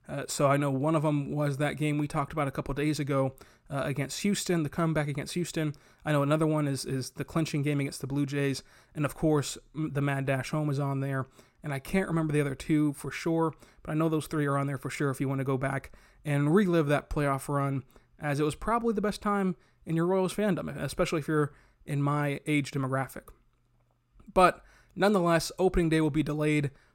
uh, so I know one of them was that game we talked about a couple of days ago uh, against Houston, the comeback against Houston. I know another one is is the clinching game against the Blue Jays, and of course the mad dash home is on there. And I can't remember the other two for sure, but I know those three are on there for sure. If you want to go back and relive that playoff run, as it was probably the best time in your Royals fandom, especially if you're in my age demographic. But nonetheless, Opening Day will be delayed.